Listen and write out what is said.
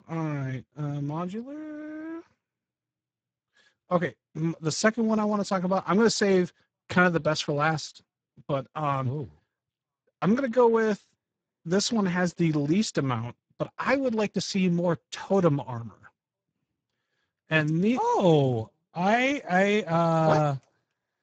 All right, uh, modular. Okay, m- the second one I want to talk about. I'm going to save kind of the best for last but um Ooh. i'm gonna go with this one has the least amount but i would like to see more totem armor and the, oh i i uh what?